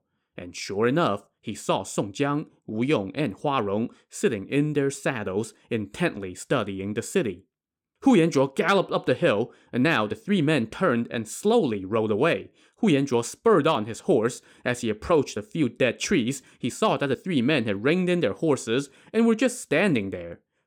And sure enough, he saw Song Jiang, Wu Yong, and Hua Rong sitting in their saddles, intently studying the city. Hu Yanzhuo galloped up the hill, and now the three men turned and slowly rode away. Hu Yanzhuo spurred on his horse as he approached a few dead trees. He saw that the three men had reined in their horses and were just standing there.